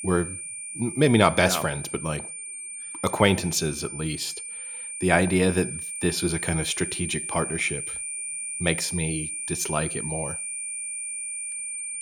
were maybe not best friends, but like acquaintances, at least. The idea that this was a kind of strategic partnership makes me dislike it more.